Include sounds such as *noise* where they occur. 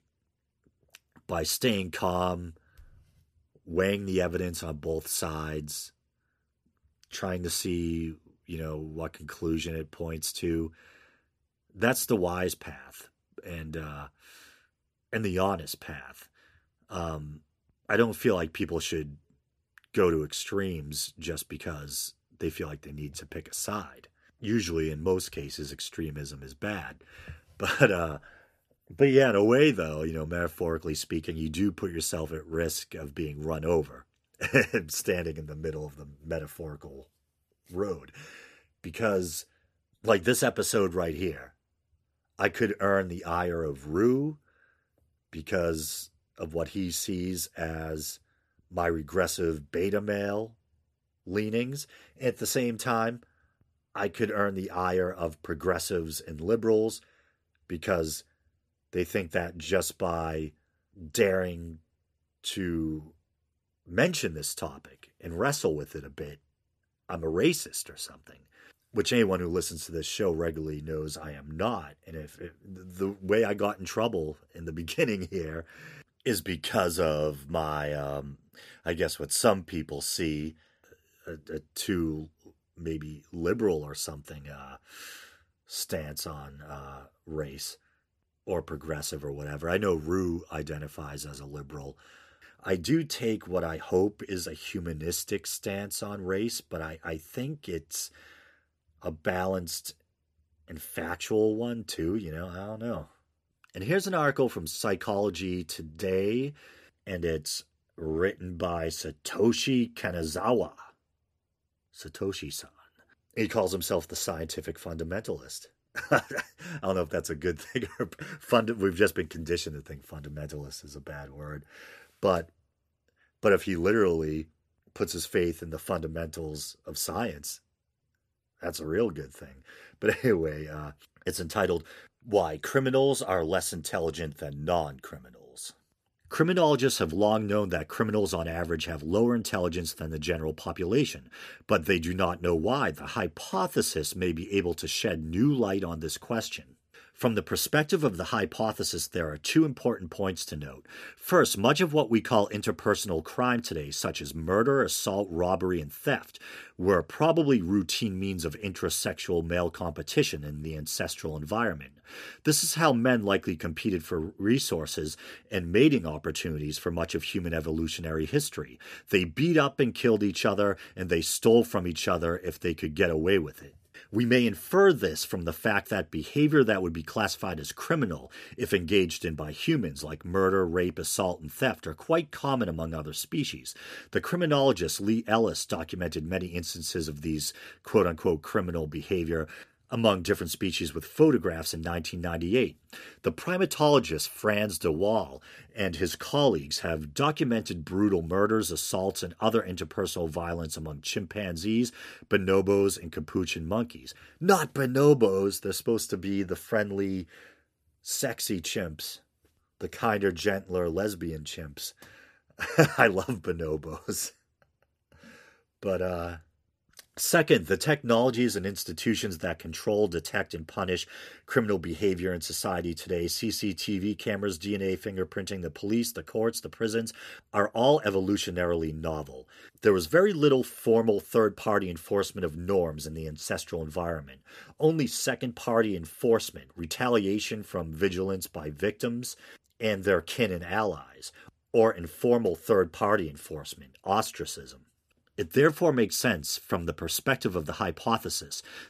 by staying calm weighing the evidence on both sides trying to see you know what conclusion it points to that's the wise path and uh and the honest path um i don't feel like people should Go to extremes just because they feel like they need to pick a side. Usually, in most cases, extremism is bad. But, uh, but yeah, in a way, though, you know, metaphorically speaking, you do put yourself at risk of being run over and *laughs* standing in the middle of the metaphorical road. Because, like this episode right here, I could earn the ire of Rue because of what he sees as. My regressive beta male leanings. At the same time, I could earn the ire of progressives and liberals because they think that just by daring to mention this topic and wrestle with it a bit, I'm a racist or something, which anyone who listens to this show regularly knows I am not. And if it, the way I got in trouble in the beginning here, is because of my, um, I guess what some people see, a, a too maybe liberal or something uh, stance on uh, race or progressive or whatever. I know Rue identifies as a liberal. I do take what I hope is a humanistic stance on race, but I, I think it's a balanced and factual one too. You know, I don't know. And here's an article from Psychology Today, and it's written by Satoshi Kanazawa. Satoshi-san. He calls himself the scientific fundamentalist. *laughs* I don't know if that's a good thing. Or fund- we've just been conditioned to think fundamentalist is a bad word. But but if he literally puts his faith in the fundamentals of science, that's a real good thing. But anyway, uh, it's entitled Why criminals are less intelligent than non criminals. Criminologists have long known that criminals, on average, have lower intelligence than the general population, but they do not know why. The hypothesis may be able to shed new light on this question. From the perspective of the hypothesis, there are two important points to note. First, much of what we call interpersonal crime today, such as murder, assault, robbery, and theft, were probably routine means of intrasexual male competition in the ancestral environment. This is how men likely competed for resources and mating opportunities for much of human evolutionary history. They beat up and killed each other, and they stole from each other if they could get away with it. We may infer this from the fact that behavior that would be classified as criminal if engaged in by humans, like murder, rape, assault, and theft, are quite common among other species. The criminologist Lee Ellis documented many instances of these quote unquote criminal behavior among different species, with photographs in 1998. The primatologist Franz de Waal and his colleagues have documented brutal murders, assaults, and other interpersonal violence among chimpanzees, bonobos, and capuchin monkeys. Not bonobos. They're supposed to be the friendly, sexy chimps. The kinder, gentler, lesbian chimps. *laughs* I love bonobos. *laughs* but, uh, Second, the technologies and institutions that control, detect, and punish criminal behavior in society today CCTV cameras, DNA fingerprinting, the police, the courts, the prisons are all evolutionarily novel. There was very little formal third party enforcement of norms in the ancestral environment. Only second party enforcement, retaliation from vigilance by victims and their kin and allies, or informal third party enforcement, ostracism. It therefore makes sense from the perspective of the hypothesis